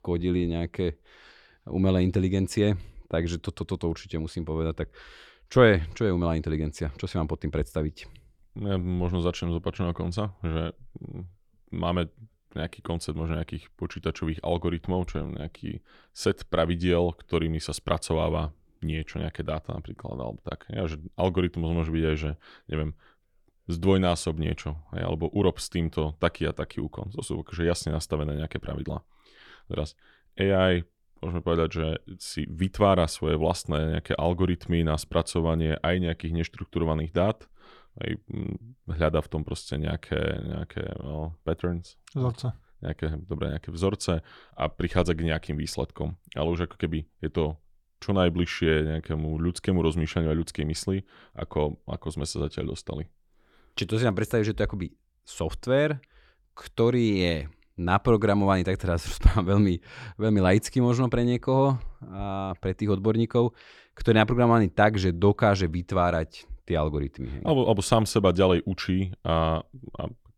kodili nejaké umelé inteligencie. Takže toto to, to, to určite musím povedať. Tak čo, je, čo je umelá inteligencia? Čo si mám pod tým predstaviť? Ja možno začnem z opačného konca, že máme nejaký koncept možno nejakých počítačových algoritmov, čo je nejaký set pravidiel, ktorými sa spracováva niečo, nejaké dáta napríklad. Alebo tak. Ja, algoritmus môže byť aj, že neviem, zdvojnásob niečo, alebo urob s týmto taký a taký úkon. To že jasne nastavené nejaké pravidlá. Teraz AI môžeme povedať, že si vytvára svoje vlastné nejaké algoritmy na spracovanie aj nejakých neštrukturovaných dát, aj hľada v tom proste nejaké, nejaké well, patterns, vzorce. Nejaké, dobré, nejaké vzorce a prichádza k nejakým výsledkom. Ale už ako keby je to čo najbližšie nejakému ľudskému rozmýšľaniu a ľudskej mysli, ako, ako sme sa zatiaľ dostali. Či to si nám predstaví, že to je akoby software, ktorý je naprogramovaný, tak teraz veľmi, veľmi laicky možno pre niekoho a pre tých odborníkov, ktorý je naprogramovaný tak, že dokáže vytvárať tie algoritmy. Alebo, alebo sám seba ďalej učí a, a